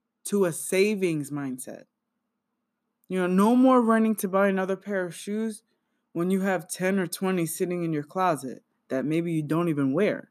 to a savings mindset. You know, no more running to buy another pair of shoes when you have 10 or 20 sitting in your closet that maybe you don't even wear.